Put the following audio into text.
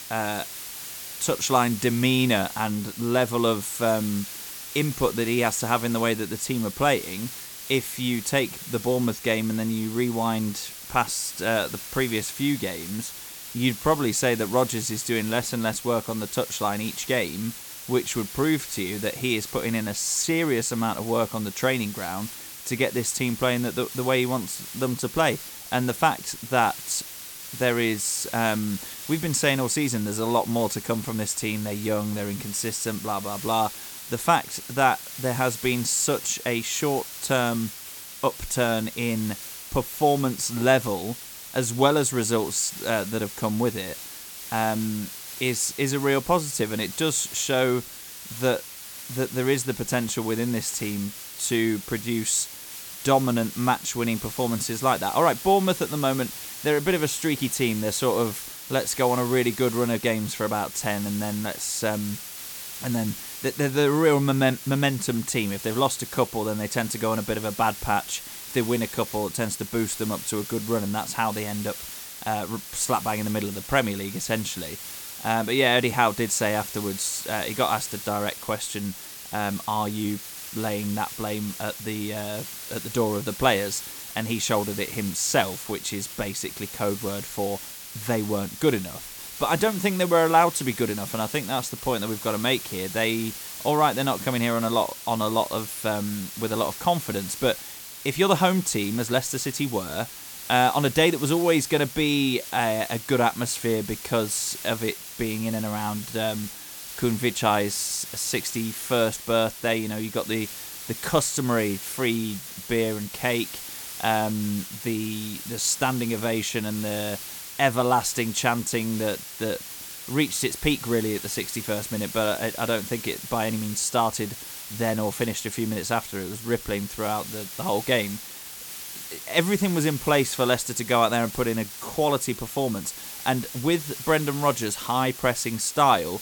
uh, touchline demeanour and level of um, input that he has to have in the way that the team are playing, if you take the Bournemouth game and then you rewind past uh, the previous few games, you'd probably say that Rodgers is doing less and less work on the touchline each game, which would prove to you that he is putting in a serious amount of work on the training ground to get this team playing the, the, the way he wants them to play. And the fact that. There is. Um, we've been saying all season. There's a lot more to come from this team. They're young. They're inconsistent. Blah blah blah. The fact that there has been such a short-term upturn in performance level, as well as results uh, that have come with it, um, is is a real positive, and it does show that that there is the potential within this team to produce. Dominant match winning performances like that. All right, Bournemouth at the moment, they're a bit of a streaky team. They're sort of let's go on a really good run of games for about 10, and then let's, um, and then they're the real momen- momentum team. If they've lost a couple, then they tend to go on a bit of a bad patch. If they win a couple, it tends to boost them up to a good run, and that's how they end up uh, slap bang in the middle of the Premier League, essentially. Uh, but yeah, Eddie Howe did say afterwards, uh, he got asked a direct question, um, are you laying that blame at the uh at the door of the players and he shouldered it himself which is basically code word for they weren't good enough but I don't think they were allowed to be good enough and I think that's the point that we've got to make here they all right they're not coming here on a lot on a lot of um with a lot of confidence but if you're the home team as Leicester City were uh, on a day that was always going to be a, a good atmosphere because of it being in and around um Kun sixty-first birthday. You know, you got the the customary free beer and cake, um, the the standing ovation and the everlasting chanting that, that reached its peak really at the sixty-first minute. But I, I don't think it by any means started then or finished a few minutes after. It was rippling throughout the, the whole game. Everything was in place for Leicester to go out there and put in a quality performance. And with Brendan Rogers' high pressing style,